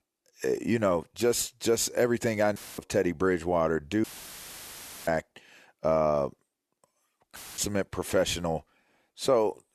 You know, just just everything I know of Teddy Bridgewater, dude act, uh, consummate professional. So